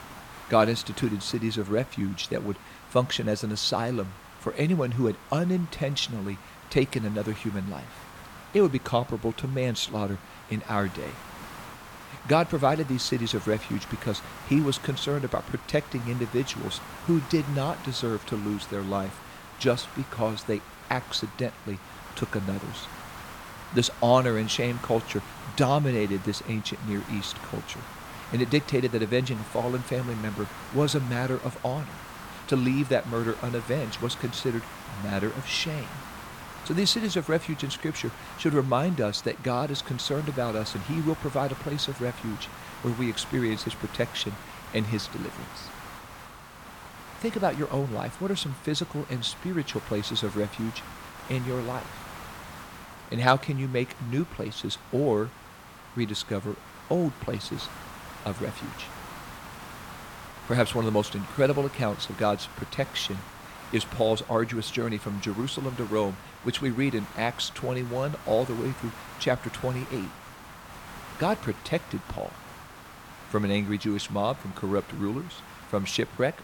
God instituted cities of refuge that would function as an asylum for anyone who had unintentionally taken another human life. It would be comparable to manslaughter in our day. God provided these cities of refuge because he was concerned about protecting individuals who did not deserve to lose their life just because they accidentally took another's. This honor and shame culture dominated this ancient Near East culture, and it dictated that avenging a fallen family member was a matter of honor. To leave that murder unavenged was considered a matter of shame. So, these cities of refuge in Scripture should remind us that God is concerned about us and He will provide a place of refuge where we experience His protection and His deliverance. Think about your own life. What are some physical and spiritual places of refuge in your life? And how can you make new places or rediscover old places of refuge? Perhaps one of the most incredible accounts of God's protection. Is Paul's arduous journey from Jerusalem to Rome, which we read in Acts 21 all the way through chapter 28. God protected Paul from an angry Jewish mob, from corrupt rulers, from shipwreck,